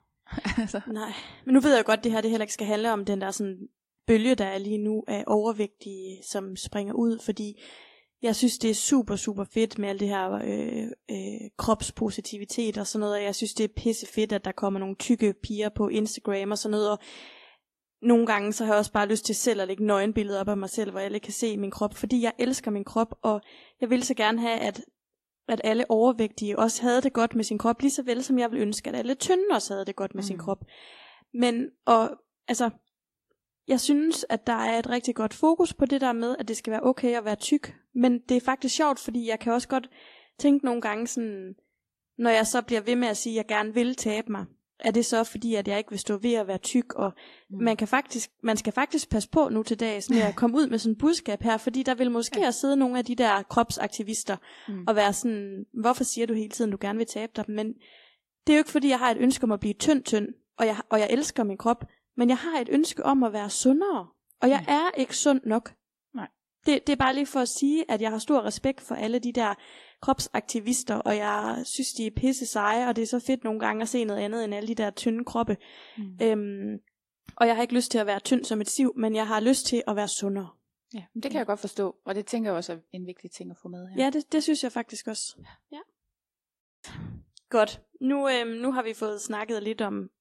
Nej. Men nu ved jeg jo godt, at det her det heller ikke skal handle om den der sådan bølge, der er lige nu af overvægtige, som springer ud. Fordi, jeg synes, det er super, super fedt med alt det her krops øh, øh, kropspositivitet og sådan noget. Og jeg synes, det er pisse fedt, at der kommer nogle tykke piger på Instagram og sådan noget. Og nogle gange så har jeg også bare lyst til selv at lægge nøgenbilleder op af mig selv, hvor alle kan se min krop. Fordi jeg elsker min krop, og jeg vil så gerne have, at, at, alle overvægtige også havde det godt med sin krop. Ligeså vel, som jeg vil ønske, at alle tynde også havde det godt med mm. sin krop. Men og, altså, jeg synes, at der er et rigtig godt fokus på det der med, at det skal være okay at være tyk. Men det er faktisk sjovt, fordi jeg kan også godt tænke nogle gange, sådan, når jeg så bliver ved med at sige, at jeg gerne vil tabe mig, er det så fordi, at jeg ikke vil stå ved at være tyk. Og mm. man, kan faktisk, man skal faktisk passe på nu til dags, når jeg kommer ud med sådan et budskab her, fordi der vil måske have mm. sidde nogle af de der kropsaktivister og være sådan, hvorfor siger du hele tiden, at du gerne vil tabe dig? Men det er jo ikke fordi, jeg har et ønske om at blive tynd, tynd, og jeg, og jeg elsker min krop, men jeg har et ønske om at være sundere, og jeg mm. er ikke sund nok. Nej. Det, det er bare lige for at sige, at jeg har stor respekt for alle de der kropsaktivister, og jeg synes de er pisse seje, og det er så fedt nogle gange at se noget andet end alle de der tynde kroppe. Mm. Øhm, og jeg har ikke lyst til at være tynd som et siv, men jeg har lyst til at være sundere. Ja, det kan ja. jeg godt forstå, og det tænker jeg også er en vigtig ting at få med her. Ja, det, det synes jeg faktisk også. Ja. ja. Godt. Nu øhm, nu har vi fået snakket lidt om